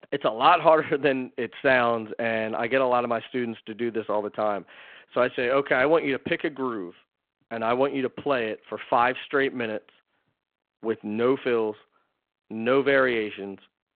it's a lot harder than it sounds. And I get a lot of my students to do this all the time. So I say, okay, I want you to pick a groove and I want you to play it for five straight minutes with no fills, no variations,